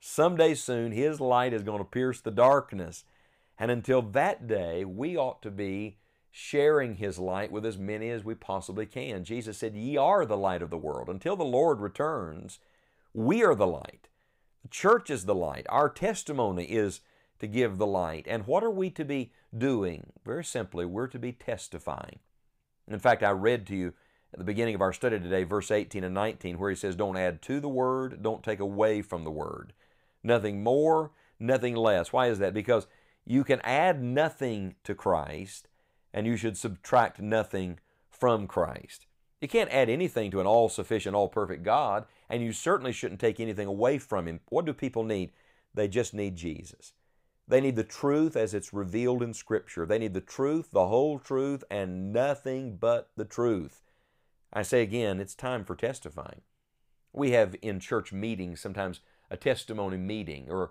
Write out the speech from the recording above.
Someday soon, His light is going to pierce the darkness. And until that day, we ought to be sharing His light with as many as we possibly can. Jesus said, Ye are the light of the world. Until the Lord returns, we are the light. The church is the light. Our testimony is. To give the light. And what are we to be doing? Very simply, we're to be testifying. And in fact, I read to you at the beginning of our study today, verse 18 and 19, where he says, Don't add to the Word, don't take away from the Word. Nothing more, nothing less. Why is that? Because you can add nothing to Christ, and you should subtract nothing from Christ. You can't add anything to an all sufficient, all perfect God, and you certainly shouldn't take anything away from Him. What do people need? They just need Jesus they need the truth as it's revealed in scripture they need the truth the whole truth and nothing but the truth i say again it's time for testifying. we have in church meetings sometimes a testimony meeting or